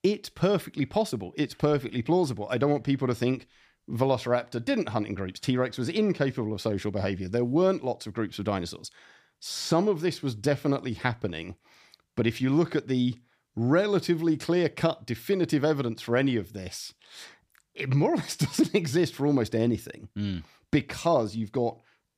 It's perfectly possible. It's perfectly plausible. I don't want people to think Velociraptor didn't hunt in groups. T Rex was incapable of social behavior. There weren't lots of groups of dinosaurs. Some of this was definitely happening. But if you look at the relatively clear cut, definitive evidence for any of this, it more or less doesn't exist for almost anything. Mm because you've got